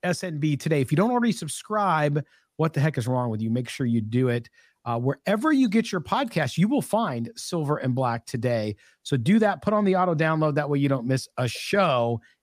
snb today if you don't already subscribe what the heck is wrong with you make sure you do it uh, wherever you get your podcast you will find silver and black today so do that put on the auto download that way you don't miss a show